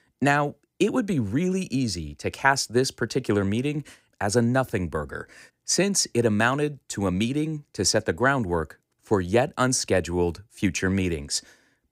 Now, it would be really easy to cast this particular meeting as a nothing burger, since it amounted to a meeting to set the groundwork for yet unscheduled future meetings.